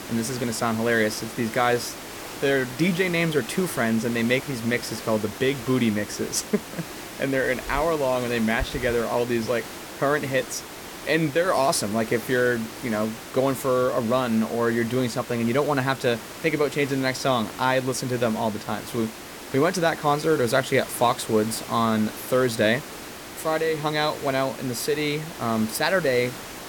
And this is going to sound hilarious. It's these guys, their DJ names are two friends, and they make these mixes called the Big Booty Mixes. and they're an hour long and they mash together all these like current hits and they're awesome like if you're you know going for a run or you're doing something and you don't want to have to think about changing the next song i listen to them all the time so we, we went to that concert it was actually at foxwoods on thursday friday hung out went out in the city um, saturday